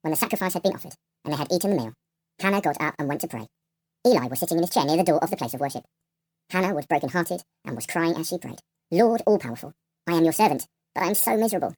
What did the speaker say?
When the sacrifice had been offered and they had eaten the meal, Hannah got up and went to pray. Eli was sitting in his chair near the door of the place of worship. Hannah was broken hearted and was crying as she prayed. Lord all powerful, I am your servant, but I am so miserable.